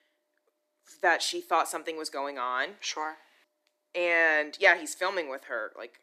that she thought something was going on sure and yeah he's filming with her like